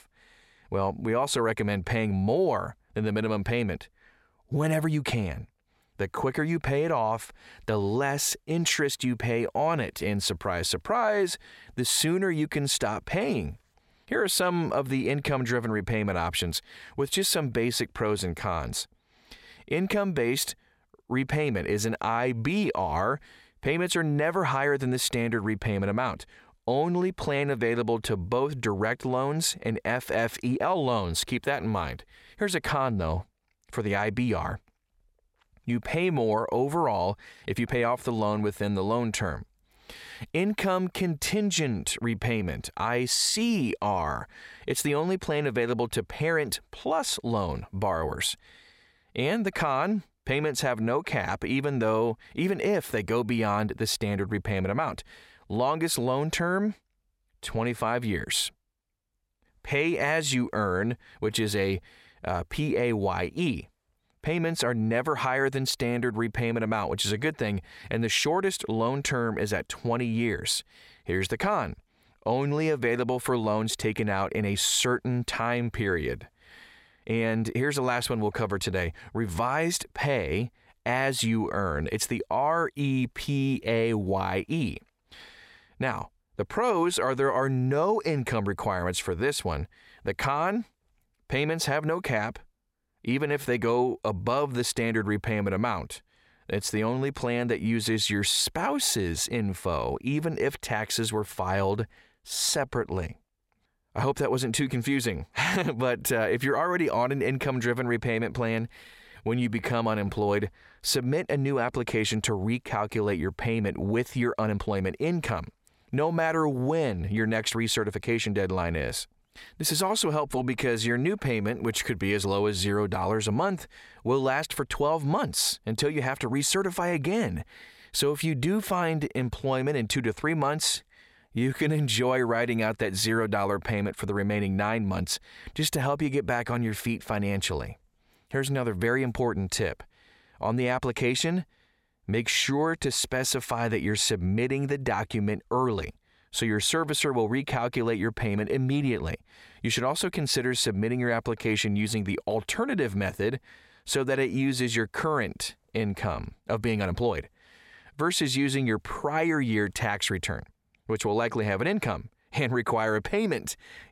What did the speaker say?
Well, we also recommend paying more than the minimum payment whenever you can. The quicker you pay it off, the less interest you pay on it, and surprise, surprise, the sooner you can stop paying. Here are some of the income driven repayment options, with just some basic pros and cons. Income based repayment is an IBR. Payments are never higher than the standard repayment amount. Only plan available to both direct loans and FFEL loans. Keep that in mind. Here's a con, though, for the IBR: You pay more overall if you pay off the loan within the loan term. Income Contingent Repayment ICR. It's the only plan available to Parent PLUS loan borrowers. And the con, payments have no cap even though even if they go beyond the standard repayment amount. Longest loan term, 25 years. Pay as you earn, which is a uh, P A Y E Payments are never higher than standard repayment amount, which is a good thing. And the shortest loan term is at 20 years. Here's the con only available for loans taken out in a certain time period. And here's the last one we'll cover today Revised Pay as You Earn. It's the R E P A Y E. Now, the pros are there are no income requirements for this one. The con, payments have no cap. Even if they go above the standard repayment amount, it's the only plan that uses your spouse's info, even if taxes were filed separately. I hope that wasn't too confusing, but uh, if you're already on an income driven repayment plan when you become unemployed, submit a new application to recalculate your payment with your unemployment income, no matter when your next recertification deadline is. This is also helpful because your new payment, which could be as low as $0 a month, will last for 12 months until you have to recertify again. So if you do find employment in two to three months, you can enjoy writing out that $0 payment for the remaining nine months just to help you get back on your feet financially. Here's another very important tip. On the application, make sure to specify that you're submitting the document early. So your servicer will recalculate your payment immediately. You should also consider submitting your application using the alternative method so that it uses your current income of being unemployed versus using your prior year tax return, which will likely have an income and require a payment